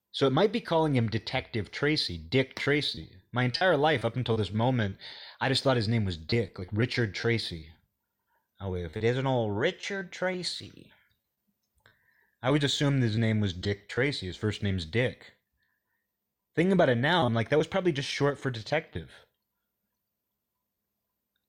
So it might be calling him Detective Tracy, Dick Tracy. My entire life, up until this moment, I just thought his name was Dick, like Richard Tracy. Oh wait, if it isn't old Richard Tracy, I would assume his name was Dick Tracy. His first name's Dick. Thinking about it now, I'm like that was probably just short for detective.